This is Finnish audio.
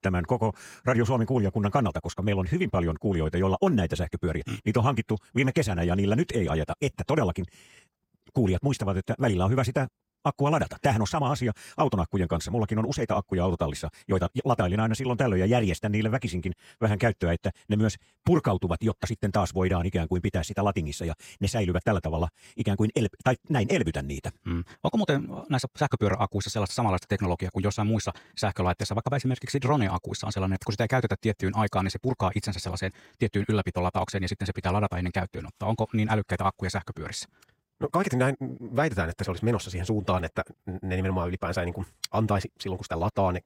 tämän koko Radio Suomen kuulijakunnan kannalta, koska meillä on hyvin paljon kuulijoita, joilla on näitä sähköpyöriä. Mm. Niitä on hankittu viime kesänä ja niillä nyt ei ajeta, että todellakin kuulijat muistavat, että välillä on hyvä sitä... Akkua ladata. Tämähän on sama asia autonakkujen kanssa. Mullakin on useita akkuja autotallissa, joita latailin aina silloin tällöin ja järjestän niille väkisinkin vähän käyttöä, että ne myös purkautuvat, jotta sitten taas voidaan ikään kuin pitää sitä latingissa ja ne säilyvät tällä tavalla – ikään kuin, el- tai näin elvytän niitä. Hmm. Onko muuten näissä sähköpyöräakuissa sellaista samanlaista teknologiaa kuin jossain muissa sähkölaitteissa? Vaikka esimerkiksi drone-akuissa on sellainen, että kun sitä ei käytetä tiettyyn aikaan, niin se purkaa – itsensä sellaiseen tiettyyn ylläpitolataukseen ja sitten se pitää ladata ennen käyttöönottoa. Onko niin älykkäitä akkuja sähköpyörissä? No kaiketin näin väitetään, että se olisi menossa siihen suuntaan, että ne nimenomaan ylipäänsä ei niin kuin antaisi silloin, kun sitä lataa ne